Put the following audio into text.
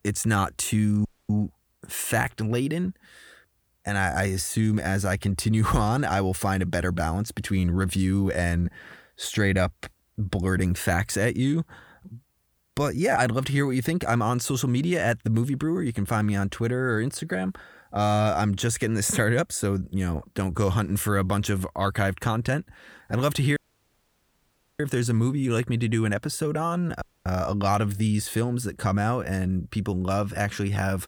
it's not too fact laden. And I, I assume as I continue on, I will find a better balance between review and straight up blurting facts at you. But yeah, I'd love to hear what you think. I'm on social media at The Movie Brewer. You can find me on Twitter or Instagram. Uh, I'm just getting this started up so you know don't go hunting for a bunch of archived content. I'd love to hear if there's a movie you'd like me to do an episode on. Uh, a lot of these films that come out and people love actually have